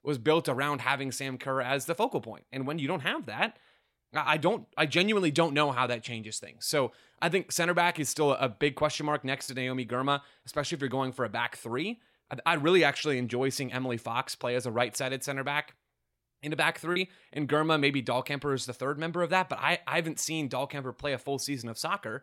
was built around having Sam Kerr as the focal point. And when you don't have that, I don't, I genuinely don't know how that changes things. So I think center back is still a big question mark next to Naomi Gurma, especially if you're going for a back three. I really actually enjoy seeing Emily Fox play as a right sided center back in a back three. And Gurma, maybe Dahlkemper is the third member of that, but I, I haven't seen Dahlkemper play a full season of soccer